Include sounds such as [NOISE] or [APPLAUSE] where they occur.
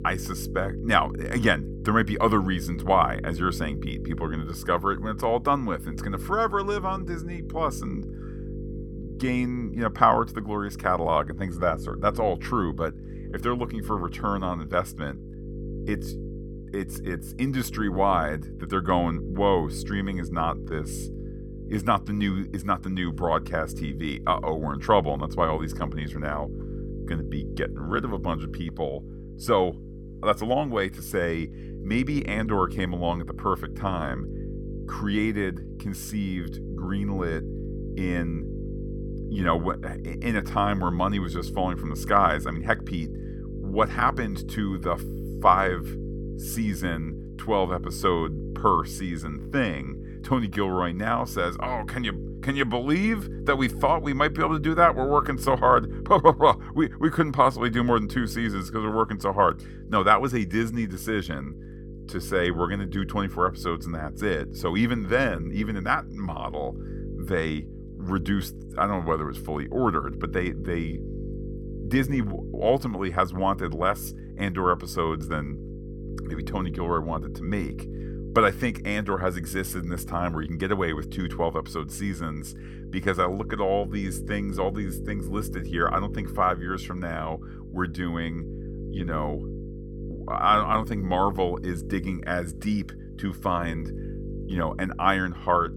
i suspect now again there might be other reasons why as you're saying pete people are going to discover it when it's all done with and it's going to forever live on disney plus and gain you know power to the glorious catalog and things of that sort that's all true but if they're looking for a return on investment it's it's it's industry wide that they're going whoa streaming is not this is not the new is not the new broadcast TV. Uh-oh, we're in trouble. And that's why all these companies are now going to be getting rid of a bunch of people. So, that's a long way to say maybe Andor came along at the perfect time, created, conceived, greenlit in you know, in a time where money was just falling from the skies. I mean, heck Pete, what happened to the 5 season, 12 episode per season thing? Tony Gilroy now says, "Oh, can you can you believe that we thought we might be able to do that? We're working so hard. [LAUGHS] we we couldn't possibly do more than two seasons because we're working so hard. No, that was a Disney decision to say we're going to do 24 episodes and that's it. So even then, even in that model, they reduced. I don't know whether it was fully ordered, but they they Disney ultimately has wanted less Andor episodes than maybe Tony Gilroy wanted to make." But I think Andor has existed in this time where you can get away with two twelve episode seasons because I look at all these things, all these things listed here. I don't think five years from now we're doing, you know, I don't think Marvel is digging as deep to find, you know, an Iron Heart